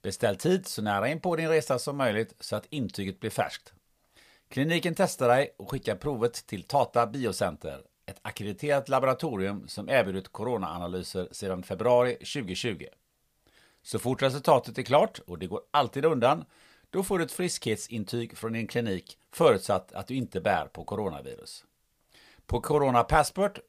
Beställ tid så nära in på din resa som möjligt så att intyget blir färskt. Kliniken testar dig och skickar provet till Tata Biocenter, ett akkrediterat laboratorium som erbjudit coronaanalyser sedan februari 2020. Så fort resultatet är klart, och det går alltid undan, då får du ett friskhetsintyg från din klinik förutsatt att du inte bär på coronavirus. På